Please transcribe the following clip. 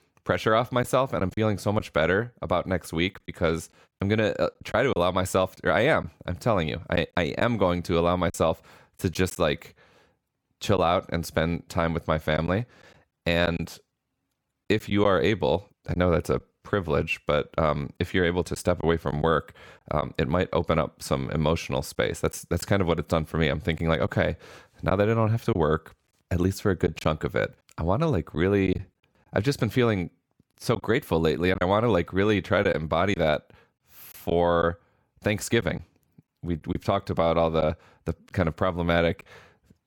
pressure off myself and i'm feeling so much better about next week because i'm going to uh, try to allow myself to, or i am i'm telling you I, I am going to allow myself to just like chill out and spend time with my family and if you are able I know that's a privilege, but um, if you're able to step away from work, um, it might open up some emotional space. That's that's kind of what it's done for me. I'm thinking like, okay, now that I don't have to work, at least for a good chunk of it, I want to like really. I've just been feeling so grateful lately, and I want to like really try to embody that for Thanksgiving. We we've talked about all the the kind of problematic